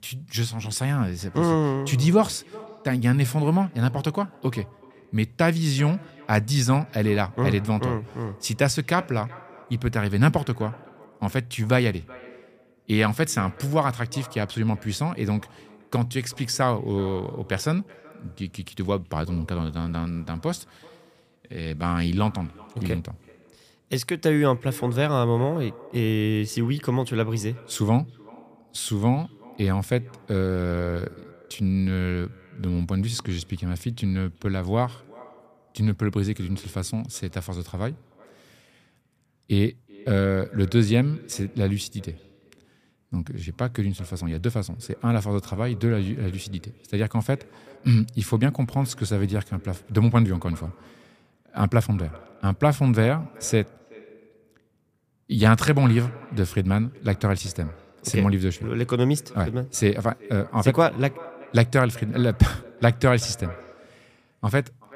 tu, je sens, j'en sais rien. C'est oh, tu divorces. Il y a un effondrement. Il y a n'importe quoi. Ok. Mais ta vision à 10 ans, elle est là. Oh, elle est devant toi. Oh, oh. Si tu as ce cap-là, il peut t'arriver n'importe quoi. En fait, tu vas y aller. Et en fait, c'est un pouvoir attractif qui est absolument puissant. Et donc, quand tu expliques ça aux, aux personnes qui, qui, qui te voient, par exemple, dans le cadre d'un, d'un, d'un poste, et ben ils l'entendent. Okay. Est-ce que as eu un plafond de verre à un moment Et, et si oui, comment tu l'as brisé Souvent, souvent. Et en fait, euh, tu ne, de mon point de vue, c'est ce que j'expliquais à ma fille. Tu ne peux l'avoir, tu ne peux le briser que d'une seule façon, c'est ta force de travail. Et euh, le deuxième, c'est la lucidité. Donc, j'ai pas que d'une seule façon. Il y a deux façons. C'est un la force de travail, deux la, la lucidité. C'est-à-dire qu'en fait, il faut bien comprendre ce que ça veut dire qu'un plafond. De mon point de vue, encore une fois. Un plafond de verre. Un plafond de verre, c'est, il y a un très bon livre de Friedman, l'acteur et le système. Okay. C'est mon livre de chevet. L'économiste Friedman. C'est quoi l'acteur et le système En fait,